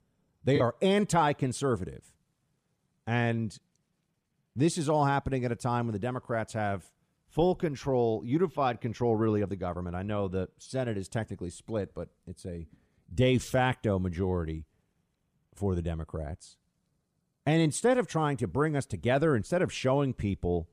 they are anti-conservative and this is all happening at a time when the democrats have Full control, unified control, really, of the government. I know the Senate is technically split, but it's a de facto majority for the Democrats. And instead of trying to bring us together, instead of showing people